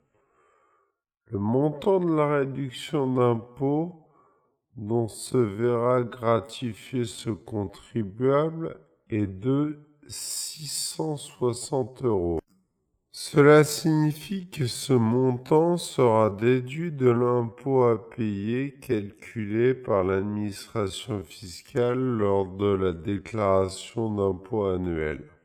Le montant de la réduction d'impôt dont se verra gratifié ce contribuable est de 660 euros. Cela signifie que ce montant sera déduit de l'impôt à payer calculé par l'administration fiscale lors de la déclaration d'impôt annuel.